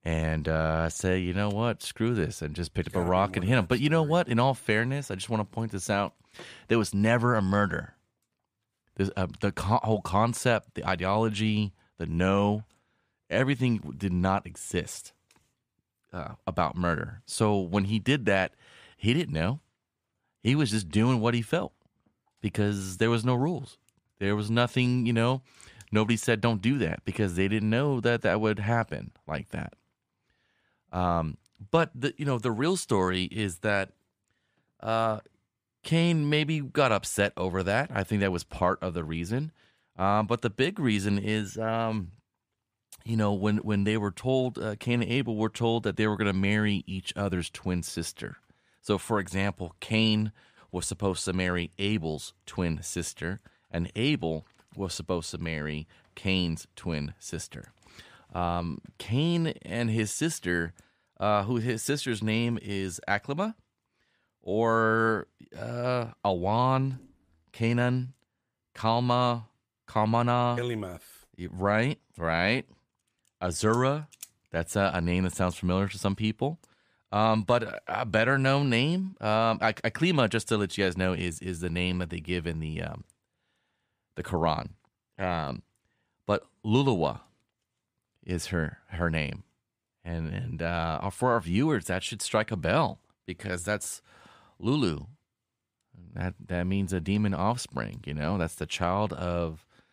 and uh, said, "You know what? Screw this!" and just picked God, up a rock and hit him. Story. But you know what? In all fairness, I just want to point this out: there was never a murder. Uh, the co- whole concept, the ideology, the no, everything did not exist uh, about murder. So when he did that, he didn't know. He was just doing what he felt because there was no rules. There was nothing, you know. Nobody said don't do that because they didn't know that that would happen like that. Um, but the, you know, the real story is that Cain uh, maybe got upset over that. I think that was part of the reason. Um, but the big reason is, um, you know, when when they were told Cain uh, and Abel were told that they were going to marry each other's twin sister. So, for example, Cain was supposed to marry Abel's twin sister, and Abel. Was supposed to marry Cain's twin sister. Um, Cain and his sister, uh, who his sister's name is Aklima or uh, Awan, Canaan, Kalma, Kalmana. Ilimath. Right, right. Azura, that's a, a name that sounds familiar to some people, um, but a, a better known name. Um, Aklima, just to let you guys know, is, is the name that they give in the. Um, the Quran, um, but Lulua is her her name, and, and uh, for our viewers that should strike a bell because that's Lulu, that that means a demon offspring, you know, that's the child of